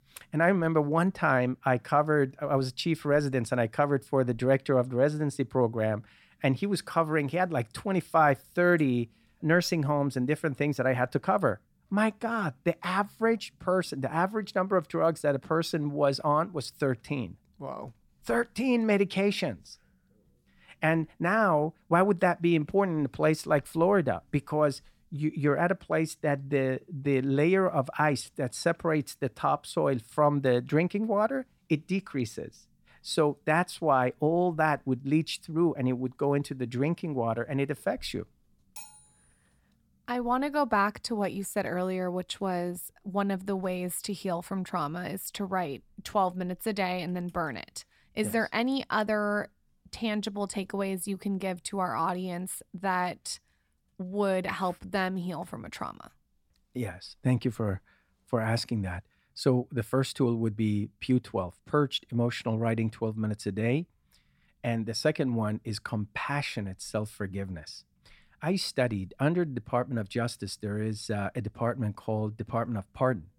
And I remember one time I covered, I was a chief residence and I covered for the director of the residency program. And he was covering, he had like 25, 30 nursing homes and different things that I had to cover. My God, the average person the average number of drugs that a person was on was 13. Wow. 13 medications. And now, why would that be important in a place like Florida? Because you're at a place that the, the layer of ice that separates the topsoil from the drinking water, it decreases. So that's why all that would leach through and it would go into the drinking water and it affects you. I want to go back to what you said earlier, which was one of the ways to heal from trauma is to write twelve minutes a day and then burn it. Is yes. there any other tangible takeaways you can give to our audience that would help them heal from a trauma? Yes, thank you for for asking that. So the first tool would be Pew twelve, perched emotional writing twelve minutes a day. And the second one is compassionate self-forgiveness. I studied under the Department of Justice there is uh, a department called Department of Pardon.